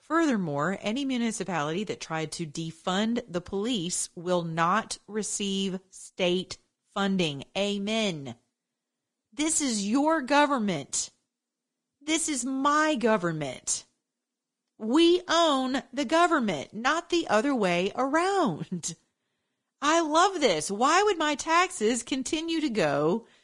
Furthermore, any municipality that tried to defund the police will not receive state funding. Amen. This is your government. This is my government. We own the government, not the other way around. I love this. Why would my taxes continue to go